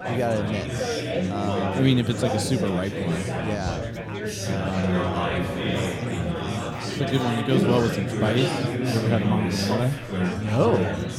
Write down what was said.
You got to admit. Um, I mean, if it's like a super ripe one. Yeah. Uh, but anyway, mangoes. It's a good one. It goes well with some spice. Have you ever had a mangonata? No.